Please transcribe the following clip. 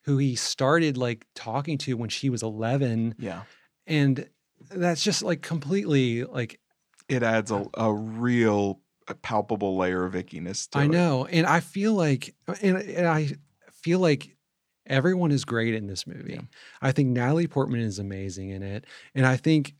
who he started like talking to when she was 11. Yeah. And that's just like completely like it adds a, a real a palpable layer of ickiness to I know it. and I feel like and, and I feel like everyone is great in this movie. Yeah. I think Natalie Portman is amazing in it. And I think